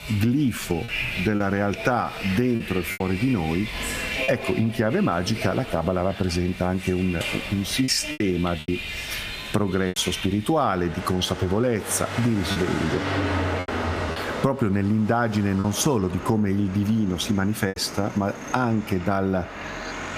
glifo della realtà dentro e fuori di noi, ecco, in chiave magica la Kabbalah rappresenta anche un, un sistema di progresso spirituale, di consapevolezza, di risveglio. Proprio nell'indagine, non solo di come il divino si manifesta, ma anche dal